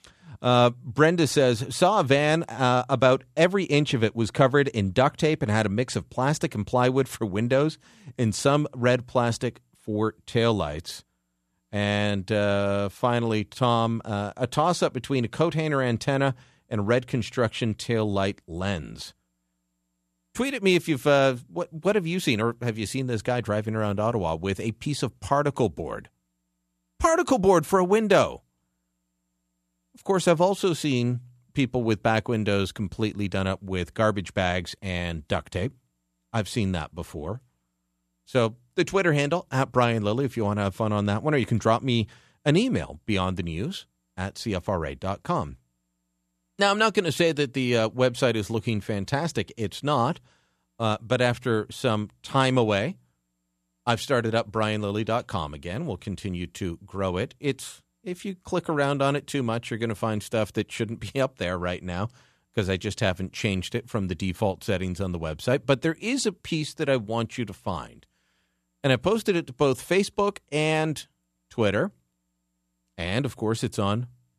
Uh, Brenda says, Saw a van. Uh, about every inch of it was covered in duct tape and had a mix of plastic and plywood for windows and some red plastic. Tail lights, and uh, finally Tom, uh, a toss-up between a coat hanger antenna and a red construction tail light lens. Tweet at me if you've uh, what what have you seen, or have you seen this guy driving around Ottawa with a piece of particle board? Particle board for a window. Of course, I've also seen people with back windows completely done up with garbage bags and duct tape. I've seen that before. So. The Twitter handle at Brian Lilly, if you want to have fun on that one, or you can drop me an email beyond the news at CFRA.com. Now, I'm not going to say that the uh, website is looking fantastic. It's not. Uh, but after some time away, I've started up BrianLilly.com again. We'll continue to grow it. It's If you click around on it too much, you're going to find stuff that shouldn't be up there right now because I just haven't changed it from the default settings on the website. But there is a piece that I want you to find. And I posted it to both Facebook and Twitter. And of course, it's on